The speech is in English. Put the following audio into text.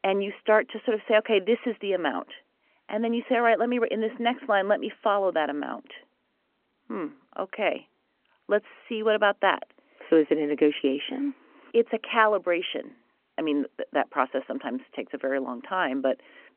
and you start to sort of say, okay, this is the amount. And then you say, all right, let me in this next line, let me follow that amount. Hmm, okay. Let's see what about that. So, is it a negotiation? It's a calibration. I mean, th- that process sometimes takes a very long time, but